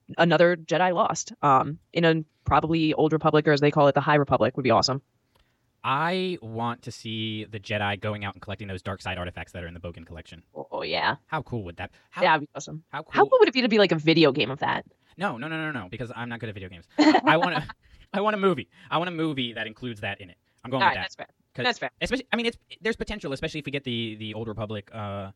another Jedi lost um, in a probably Old Republic or as they call it, the High Republic would be awesome. I want to see the Jedi going out and collecting those dark side artifacts that are in the Bogan collection. Oh, yeah. How cool would that be? How, yeah, would be awesome. How cool, how cool would, be? would it be to be like a video game of that? No, no, no, no, no, no because I'm not good at video games. I, I want I want a movie. I want a movie that includes that in it. I'm going All with right, that. That's fair. That's fair. Especially, I mean, it's it, there's potential, especially if we get the, the Old Republic uh,